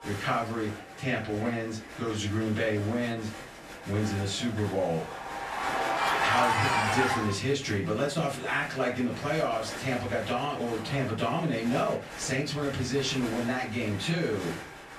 recovery, Tampa wins, goes to Green Bay, wins, wins in the Super Bowl. How different is history? But let's not act like in the playoffs Tampa got don- – or Tampa dominated. No. Saints were in a position to win that game too.